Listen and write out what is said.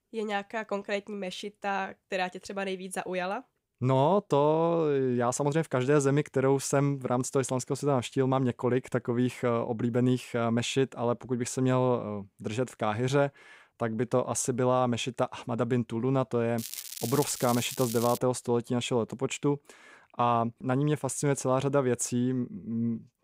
Je nějaká konkrétní mešita, která tě třeba nejvíc zaujala? No, to já samozřejmě v každé zemi, kterou jsem v rámci toho islamského světa navštívil, mám několik takových oblíbených mešit, ale pokud bych se měl držet v Káhyře, tak by to asi byla mešita Ahmada bin Tuluna, to je obrovská mešita z 9. století našeho letopočtu a na ní mě fascinuje celá řada věcí,